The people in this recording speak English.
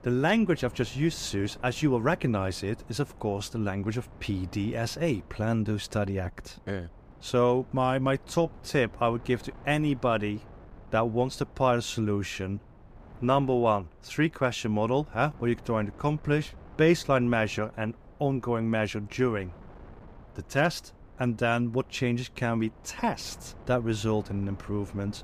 The language I've just used, Sus, as you will recognize it, is of course the language of PDSA, Plan, Do, Study Act. Yeah. So, my, my top tip I would give to anybody that wants to pilot a solution number one, three question model, huh, what you're trying to accomplish, baseline measure, and ongoing measure during the test, and then what changes can we test that result in an improvement.